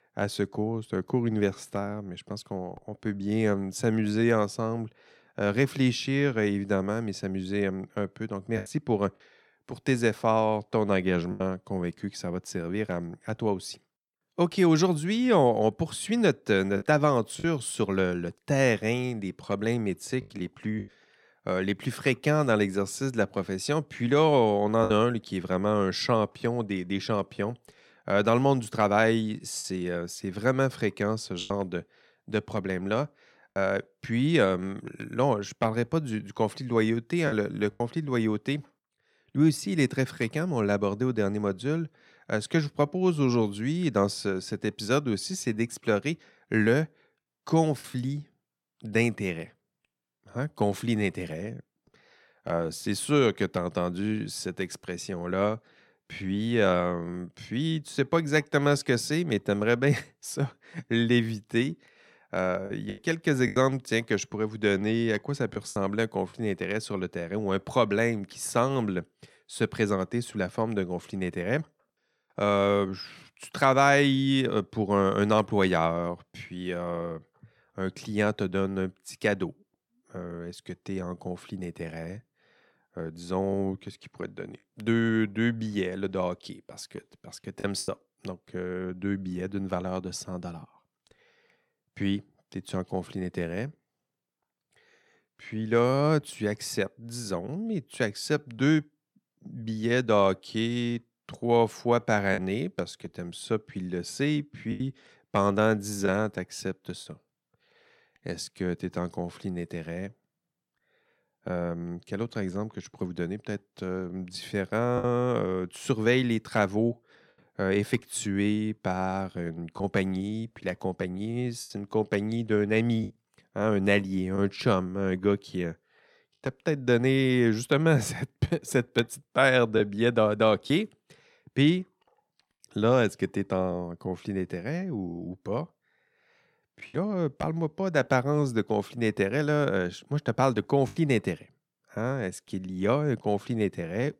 à ce cours. C'est un cours universitaire, mais je pense qu'on on peut bien euh, s'amuser ensemble, euh, réfléchir, évidemment, mais s'amuser euh, un peu. Donc, merci pour, pour tes efforts, ton engagement. Convaincu que ça va te servir à, à toi aussi. OK, aujourd'hui, on, on poursuit notre, notre aventure sur le, le terrain des problèmes éthiques les plus, euh, les plus fréquents dans l'exercice de la profession. Puis là, on en a un qui est vraiment un champion des, des champions. Euh, dans le monde du travail, c'est, euh, c'est vraiment fréquent ce genre de, de problème-là. Euh, puis euh, là, on, je parlerai pas du, du conflit de loyauté. Hein. Le, le conflit de loyauté, lui aussi, il est très fréquent, mais on l'a abordé au dernier module. Euh, ce que je vous propose aujourd'hui, dans ce, cet épisode aussi, c'est d'explorer le conflit d'intérêts. Hein? Conflit d'intérêts. Euh, c'est sûr que tu as entendu cette expression-là. Puis, euh, puis tu ne sais pas exactement ce que c'est, mais tu aimerais bien ça l'éviter. Il euh, y a quelques exemples tiens, que je pourrais vous donner à quoi ça peut ressembler un conflit d'intérêt sur le terrain ou un problème qui semble se présenter sous la forme d'un conflit d'intérêt. Euh, tu travailles pour un, un employeur, puis euh, un client te donne un petit cadeau. Euh, est-ce que tu es en conflit d'intérêt? Euh, disons, qu'est-ce qu'il pourrait te donner? Deux, deux billets là, de hockey, parce que, parce que tu aimes ça. Donc, euh, deux billets d'une valeur de 100 puis es-tu en conflit d'intérêt? Puis là, tu acceptes, disons, mais tu acceptes deux billets d'hockey de trois fois par année parce que tu aimes ça, puis il le sais, puis pendant dix ans, tu acceptes ça. Est-ce que tu es en conflit d'intérêt? Euh, quel autre exemple que je pourrais vous donner? Peut-être euh, différent? Euh, tu surveilles les travaux. Effectué par une compagnie, puis la compagnie, c'est une compagnie d'un ami, hein, un allié, un chum, un gars qui, a, qui t'a peut-être donné justement cette, cette petite paire de billets d'hockey. Puis là, est-ce que tu es en conflit d'intérêt ou, ou pas? Puis là, parle-moi pas d'apparence de conflit d'intérêt, là. moi je te parle de conflit d'intérêt. Hein? Est-ce qu'il y a un conflit d'intérêts?